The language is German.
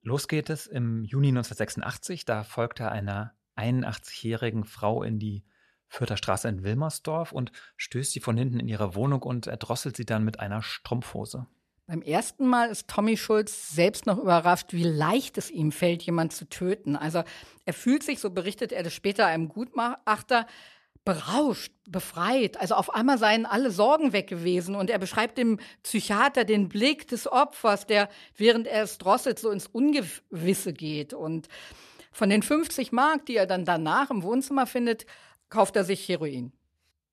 Los geht es im Juni 1986, da folgt er einer 81-jährigen Frau in die Fürther Straße in Wilmersdorf und stößt sie von hinten in ihre Wohnung und erdrosselt sie dann mit einer Strumpfhose. Beim ersten Mal ist Tommy Schulz selbst noch überrascht, wie leicht es ihm fällt, jemanden zu töten. Also er fühlt sich, so berichtet er das später einem Gutachter. Berauscht, befreit, also auf einmal seien alle Sorgen weg gewesen. Und er beschreibt dem Psychiater den Blick des Opfers, der, während er es drosselt, so ins Ungewisse geht. Und von den 50 Mark, die er dann danach im Wohnzimmer findet, kauft er sich Heroin.